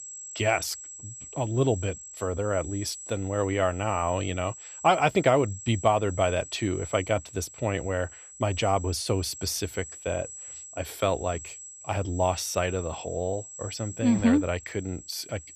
guess a little bit further, at least than where we are now. You know, I, I think I would be bothered by that too. If I got to this point where my job was so specific that I felt like I had lost sight of the hole or something, mm-hmm. there that I couldn't, I,